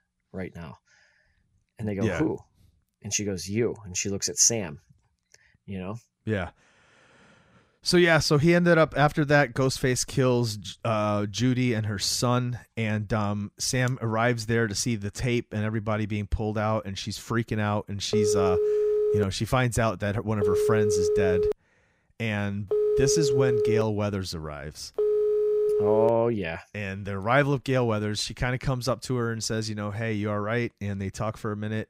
right now. And they go, yeah. Who? And she goes, You and she looks at Sam. You know? Yeah so yeah so he ended up after that ghostface kills uh, judy and her son and um, sam arrives there to see the tape and everybody being pulled out and she's freaking out and she's uh, you know she finds out that one of her friends is dead and this is when gail weathers arrives oh yeah and the arrival of gail weathers she kind of comes up to her and says you know hey you're right and they talk for a